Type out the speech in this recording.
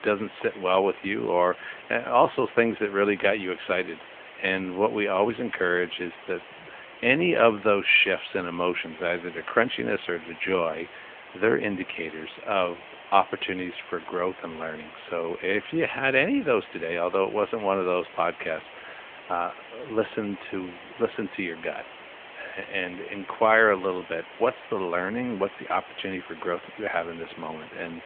doesn't sit well with you, or uh, also things that really got you excited. And what we always encourage is that any of those shifts in emotions, either to crunchiness or to joy, they're indicators of opportunities for growth and learning. So if you had any of those today, although it wasn't one of those podcasts, uh, listen to listen to your gut, and inquire a little bit. What's the learning? What's the opportunity for growth that you have in this moment? And